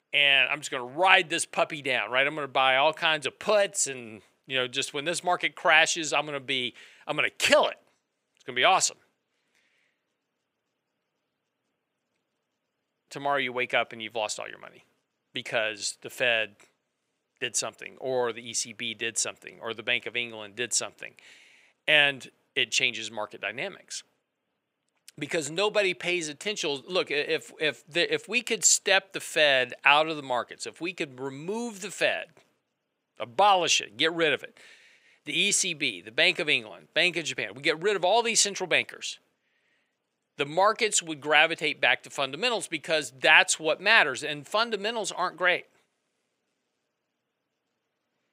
and I'm just going to ride this puppy down, right? I'm going to buy all kinds of puts, and you know, just when this market crashes, I'm going to be, I'm going to kill it. It's going to be awesome. Tomorrow, you wake up and you've lost all your money because the Fed did something, or the ECB did something, or the Bank of England did something. And it changes market dynamics because nobody pays attention. Look, if, if, the, if we could step the Fed out of the markets, if we could remove the Fed, abolish it, get rid of it, the ECB, the Bank of England, Bank of Japan, we get rid of all these central bankers. The markets would gravitate back to fundamentals because that's what matters. And fundamentals aren't great.